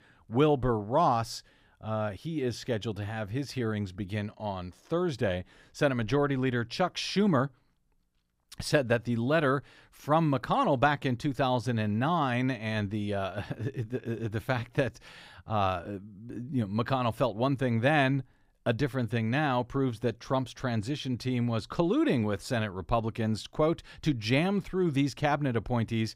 Wilbur Ross. Uh, he is scheduled to have his hearings begin on Thursday. Senate Majority Leader Chuck Schumer. Said that the letter from McConnell back in 2009 and the uh, the, the fact that uh, you know, McConnell felt one thing then, a different thing now, proves that Trump's transition team was colluding with Senate Republicans, quote, to jam through these cabinet appointees,